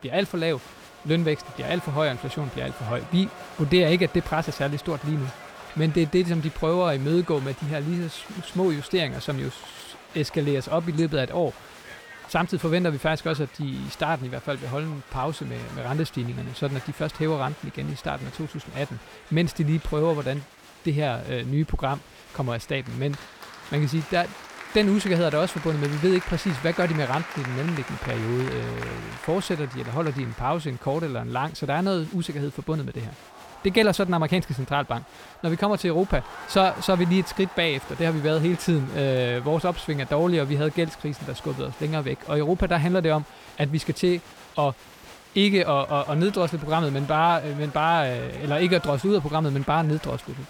bliver alt for lav, lønvæksten bliver alt for høj, og inflationen bliver alt for høj. Vi vurderer ikke, at det presser særlig stort lige nu, men det er det, som de prøver at imødegå med de her lige så små justeringer, som jo eskaleres op i løbet af et år, Samtidig forventer vi faktisk også, at de i starten i hvert fald vil holde en pause med, med rentestigningerne, sådan at de først hæver renten igen i starten af 2018, mens de lige prøver, hvordan det her øh, nye program kommer af staben. Men man kan sige, at den usikkerhed er der også forbundet med. Vi ved ikke præcis, hvad gør de med renten i den mellemliggende periode. Øh, fortsætter de, eller holder de en pause, en kort eller en lang? Så der er noget usikkerhed forbundet med det her. Det gælder så den amerikanske centralbank. Når vi kommer til Europa, så, så er vi lige et skridt bagefter. Det har vi været hele tiden. Øh, vores opsving er dårligere, og vi havde gældskrisen, der skubbede os længere væk. Og i Europa, der handler det om, at vi skal til at ikke at at neddrosle programmet, men bare, men bare eller ikke at ud af programmet, men bare neddrosle det.